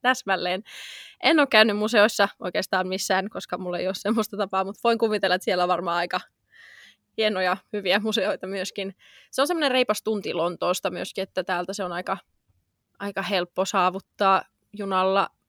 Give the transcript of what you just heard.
täsmälleen. En ole käynyt museoissa oikeastaan missään, koska mulla ei ole semmoista tapaa, mutta voin kuvitella, että siellä on varmaan aika hienoja, hyviä museoita myöskin. Se on semmoinen reipas tunti Lontoosta myöskin, että täältä se on aika, aika helppo saavuttaa junalla